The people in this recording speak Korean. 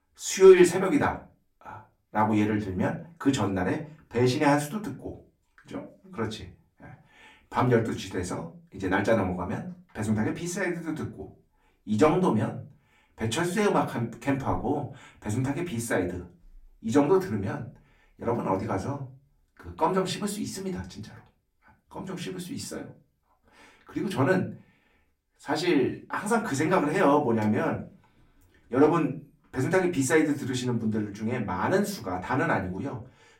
수요일 새벽이다라고 예를 들면 그 전날에 배신의 한 수도 듣고. 그죠? 그렇지. 밤 12시 돼서 이제 날짜 넘어가면 배송탁의 비사이드도 듣고. 이 정도면 배철수 의 음악 캠프하고 배송탁의 비사이드. 이 정도 들으면 여러분 어디 가서 그껌좀 씹을 수 있습니다, 진짜로. 껌좀 씹을 수 있어요. 그리고 저는 사실 항상 그 생각을 해요. 뭐냐면 여러분 배승탁의 비사이드 들으시는 분들 중에 많은 수가, 다는 아니고요.